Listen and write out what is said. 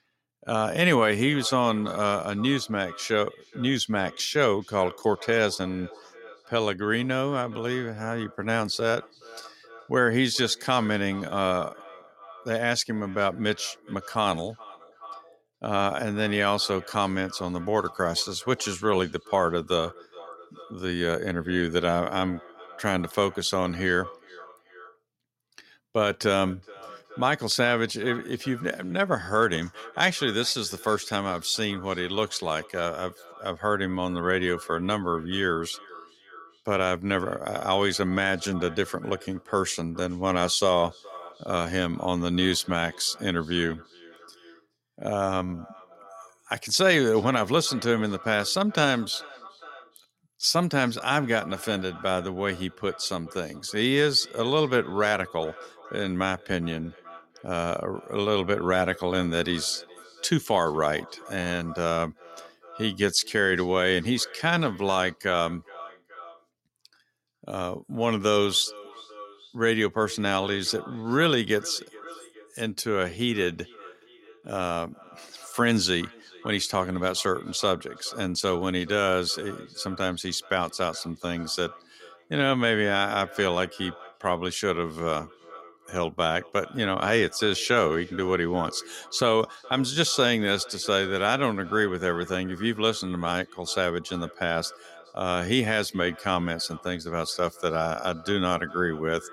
uh, anyway, he was on uh, a Newsmax show, Newsmax show called Cortez and Pellegrino, I believe how you pronounce that, where he's just commenting. Uh, they ask him about Mitch McConnell, uh, and then he also comments on the border crisis, which is really the part of the the uh, interview that I, I'm trying to focus on here. But. Um, Michael Savage, if, if you've ne- never heard him, actually, this is the first time I've seen what he looks like. Uh, I've I've heard him on the radio for a number of years, but I've never. I always imagined a different looking person than when I saw uh, him on the Newsmax interview. Um, I can say that when I've listened to him in the past, sometimes, sometimes I've gotten offended by the way he puts some things. He is a little bit radical, in my opinion. Uh, a, r- a little bit radical in that he's too far right and uh, he gets carried away. And he's kind of like um, uh, one of those radio personalities that really gets into a heated uh, frenzy when he's talking about certain subjects. And so when he does, he, sometimes he spouts out some things that, you know, maybe I, I feel like he probably should have. Uh, held back. But, you know, hey, it's his show. He can do what he wants. So I'm just saying this to say that I don't agree with everything. If you've listened to Michael Savage in the past, uh, he has made comments and things about stuff that I, I do not agree with.